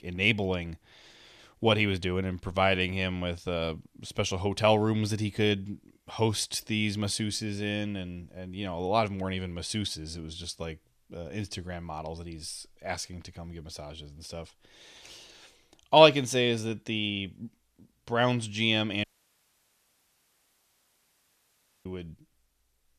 enabling what he was doing and providing him with uh, special hotel rooms that he could host these masseuses in, and and you know a lot of them weren't even masseuses. It was just like uh, Instagram models that he's asking to come get massages and stuff. All I can say is that the Browns GM Andrew you would